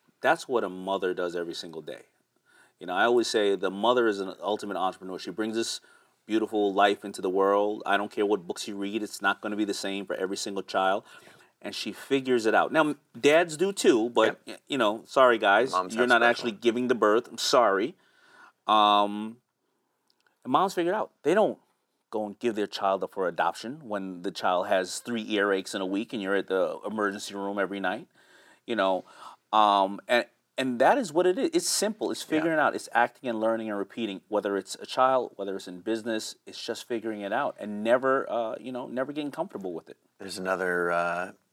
that's what a mother does every single day you know i always say the mother is an ultimate entrepreneur she brings this beautiful life into the world i don't care what books you read it's not going to be the same for every single child and she figures it out. Now, dads do too, but yep. you know, sorry guys, you're not special. actually giving the birth. I'm sorry. Um, and moms figure it out. They don't go and give their child up for adoption when the child has three earaches in a week and you're at the emergency room every night, you know. Um, and, and that is what it is. It's simple, it's figuring yeah. it out, it's acting and learning and repeating, whether it's a child, whether it's in business, it's just figuring it out and never, uh, you know, never getting comfortable with it. There's another. Uh